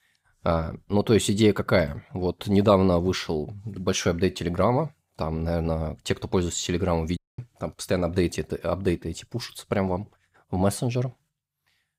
ну, то есть идея какая? Вот недавно вышел большой апдейт Telegram. Там, наверное, те, кто пользуется Telegram, видели. Там постоянно апдейты эти пушатся прямо вам в Messenger.